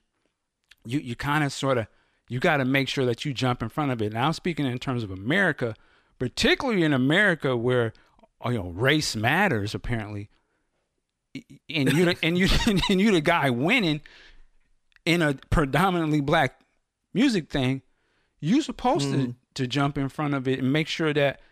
You you kind of sort of, you gotta make sure that you jump in front of it. And I'm speaking in terms of America, particularly in America where you know race matters, apparently. And you and you and you the guy winning, in a predominantly black music thing, you are supposed mm-hmm. to, to jump in front of it and make sure that